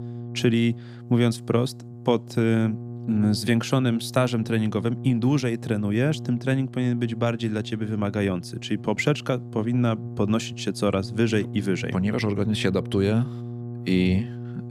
czyli mówiąc wprost, pod y, n, zwiększonym stażem treningowym, im dłużej trenujesz, tym trening powinien być bardziej dla ciebie wymagający, czyli poprzeczka powinna podnosić się coraz wyżej i wyżej. Ponieważ organizm się adaptuje i...